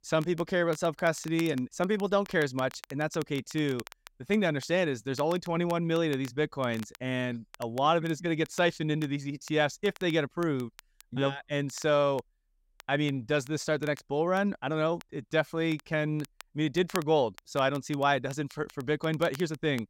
some people care about self custody and some people don't care as much and that's okay too the thing to understand is there's only 21 million of these bitcoins and a lot of it is going to get siphoned into these etfs if they get approved yep. uh, and so I mean, does this start the next bull run? I don't know. It definitely can. I mean, it did for gold. So I don't see why it doesn't for, for Bitcoin. But here's the thing